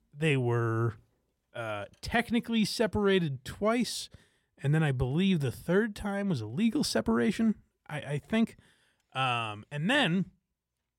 they were, uh, technically separated twice. And then I believe the third time was a legal separation, I, I think. Um, and then